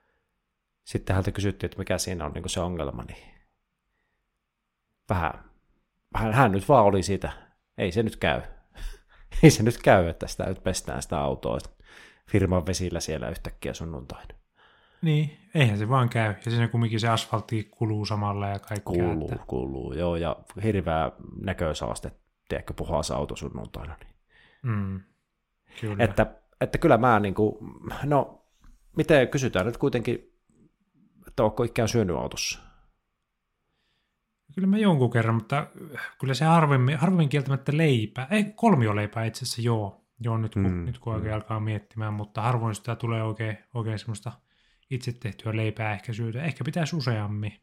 sitten häntä kysyttiin, että mikä siinä on niin se ongelma. Niin vähän, hän nyt vaan oli siitä, ei se nyt käy. ei se nyt käy, että sitä nyt pestään sitä autoa firman vesillä siellä yhtäkkiä sunnuntaina. Niin, eihän se vaan käy. Ja siinä kumminkin se asfaltti kuluu samalla ja kaikki. Kuluu, että... kuluu, Joo, ja hirveä näköisaaste, tiedätkö, puhaa se auto sun on Niin. Mm, kyllä. Että, että kyllä mä niin kuin, no, miten kysytään nyt kuitenkin, että onko ikään syönyt autossa? Kyllä mä jonkun kerran, mutta kyllä se harvemmin, harvemmin kieltämättä leipää, ei kolmioleipää itse asiassa, joo. Joo, nyt mm. kun, aika nyt kun mm. alkaa miettimään, mutta harvoin sitä tulee oikein, oikein semmoista itse tehtyä leipää ehkä syytä. Ehkä pitäisi useammin.